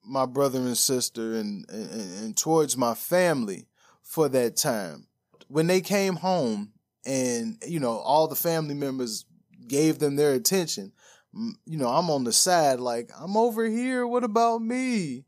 my brother and sister and, and, and towards my family for that time. When they came home and, you know, all the family members gave them their attention you know i'm on the side like i'm over here what about me